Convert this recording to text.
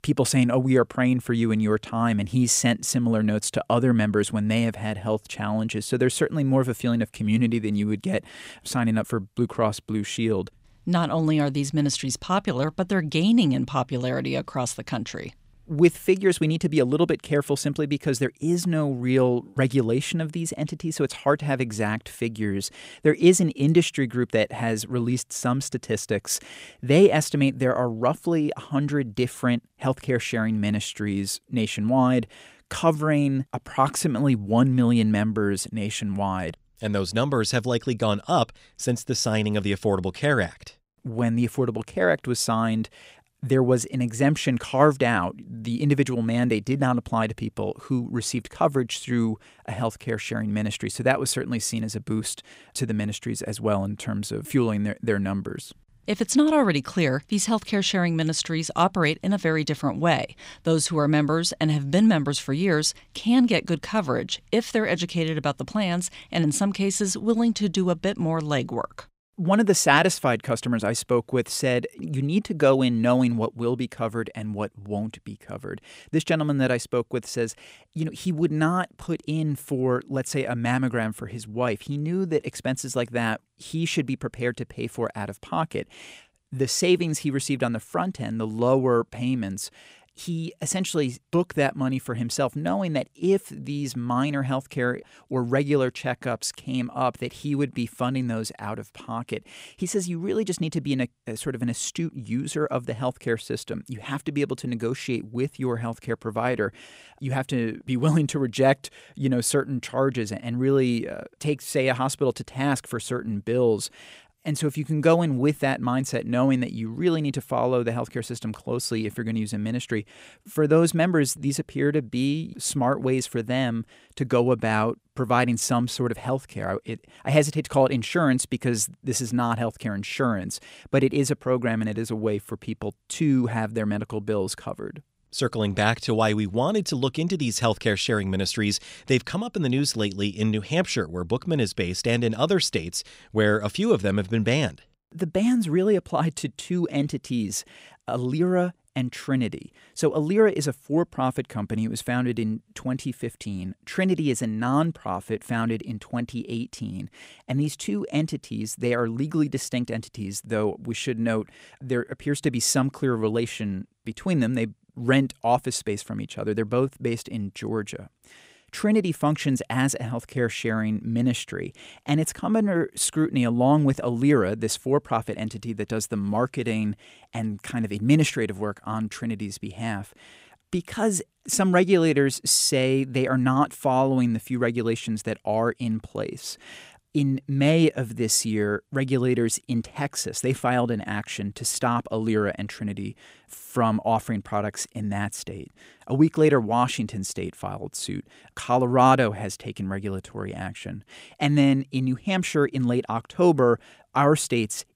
people saying, Oh, we are praying for you in your time. And he's sent similar notes to other members when they have had health challenges. So there's certainly more of a feeling of community than you would get signing up for Blue Cross Blue Shield. Not only are these ministries popular, but they're gaining in popularity across the country. With figures, we need to be a little bit careful simply because there is no real regulation of these entities, so it's hard to have exact figures. There is an industry group that has released some statistics. They estimate there are roughly 100 different healthcare sharing ministries nationwide, covering approximately 1 million members nationwide. And those numbers have likely gone up since the signing of the Affordable Care Act. When the Affordable Care Act was signed, there was an exemption carved out. The individual mandate did not apply to people who received coverage through a health care sharing ministry. So that was certainly seen as a boost to the ministries as well in terms of fueling their, their numbers. If it's not already clear, these healthcare sharing ministries operate in a very different way. Those who are members and have been members for years can get good coverage if they're educated about the plans and, in some cases, willing to do a bit more legwork. One of the satisfied customers I spoke with said, You need to go in knowing what will be covered and what won't be covered. This gentleman that I spoke with says, You know, he would not put in for, let's say, a mammogram for his wife. He knew that expenses like that, he should be prepared to pay for out of pocket. The savings he received on the front end, the lower payments, he essentially booked that money for himself knowing that if these minor health care or regular checkups came up that he would be funding those out of pocket. He says you really just need to be in a, a sort of an astute user of the healthcare care system you have to be able to negotiate with your health care provider. you have to be willing to reject you know certain charges and really uh, take say a hospital to task for certain bills and so if you can go in with that mindset knowing that you really need to follow the healthcare system closely if you're going to use a ministry for those members these appear to be smart ways for them to go about providing some sort of health care I, I hesitate to call it insurance because this is not healthcare insurance but it is a program and it is a way for people to have their medical bills covered Circling back to why we wanted to look into these healthcare sharing ministries, they've come up in the news lately in New Hampshire, where Bookman is based, and in other states where a few of them have been banned. The bans really apply to two entities, Alira and Trinity. So Alira is a for-profit company. It was founded in 2015. Trinity is a non profit founded in 2018. And these two entities, they are legally distinct entities. Though we should note, there appears to be some clear relation between them. They Rent office space from each other. They're both based in Georgia. Trinity functions as a healthcare sharing ministry, and it's come under scrutiny along with Alira, this for profit entity that does the marketing and kind of administrative work on Trinity's behalf, because some regulators say they are not following the few regulations that are in place. In May of this year, regulators in Texas, they filed an action to stop Alira and Trinity from offering products in that state. A week later, Washington state filed suit. Colorado has taken regulatory action. And then in New Hampshire in late October, our state's